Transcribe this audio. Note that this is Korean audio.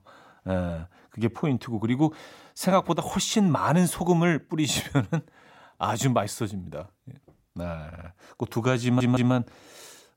예, 그게 포인트고. 그리고 생각보다 훨씬 많은 소금을 뿌리시면은 아주 맛있어집니다. 그두 가지만.